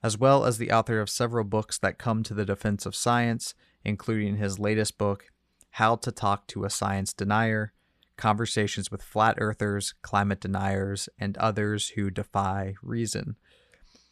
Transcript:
as well as the author of several books that come to the defense of science, including his latest book, How to Talk to a Science Denier. Conversations with flat earthers, climate deniers, and others who defy reason.